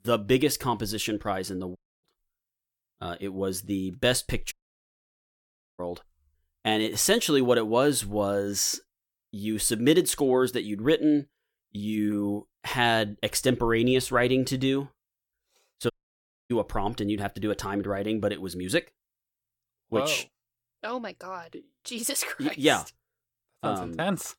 the biggest composition prize in the world. Uh, it was the best picture world and it, essentially what it was was you submitted scores that you'd written you had extemporaneous writing to do so you a prompt and you'd have to do a timed writing but it was music which Whoa. oh my god jesus christ y- yeah that's um, intense